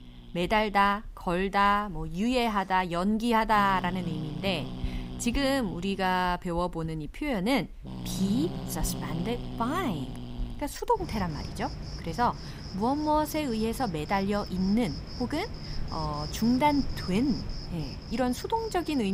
매달다, 걸다, 뭐 유예하다, 연기하다 라는 의미인데 지금 우리가 배워보는 이 표현은 be suspended by. 그러니까 수동태란 말이죠. 그래서 무엇 무엇에 의해서 매달려 있는 혹은 어, 중단된 이런 수동적인